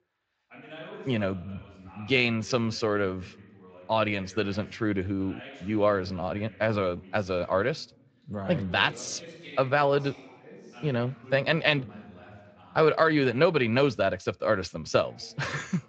you know, gain some sort of audience that isn't true to who you are as an audience as a as an artist. Right. Like that's a valid, you know, thing and and i would argue that nobody knows that except the artists themselves